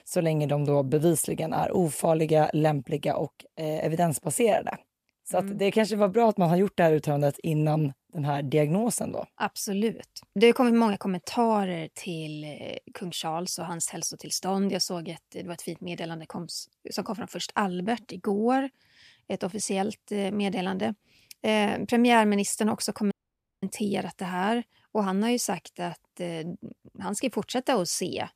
så länge de då bevisligen är ofarliga, lämpliga och eh, evidensbaserade. Så mm. att det kanske var bra att man har gjort det här uttalandet innan den här diagnosen då? Absolut. Det har kommit många kommentarer till kung Charles och hans hälsotillstånd. Jag såg ett, det var ett fint meddelande kom, som kom från först Albert igår. Ett officiellt meddelande. Eh, premiärministern har också kommenterat det här och han har ju sagt att eh, han ska fortsätta att se